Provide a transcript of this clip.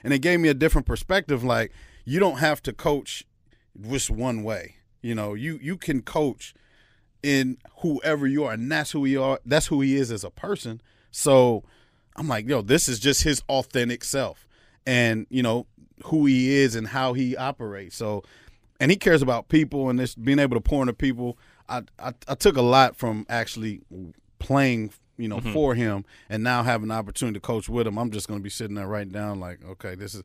and it gave me a different perspective like you don't have to coach just one way you know you you can coach in whoever you are and that's who he are that's who he is as a person so i'm like yo this is just his authentic self and you know who he is and how he operates so and he cares about people and this being able to pour into people i i, I took a lot from actually playing you know mm-hmm. for him and now having an opportunity to coach with him i'm just going to be sitting there right down like okay this is